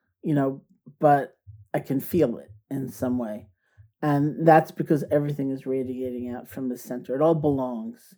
you know but i can feel it in some way. And that's because everything is radiating out from the center. It all belongs.